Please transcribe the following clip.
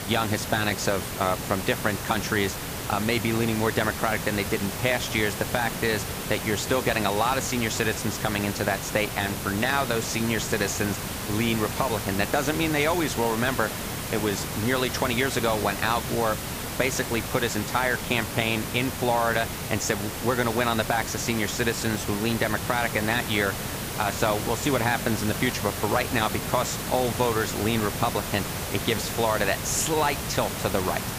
young Hispanics of uh, from different countries uh, may be leaning more democratic than they did in past years the fact is that you're still getting a lot of senior citizens coming into that state and for now those senior citizens lean Republican that doesn't mean they always will remember it was nearly 20 years ago when Al Gore basically put his entire campaign in florida and said we're going to win on the backs of senior citizens who lean democratic in that year uh, so we'll see what happens in the future but for right now because all voters lean republican it gives florida that slight tilt to the right.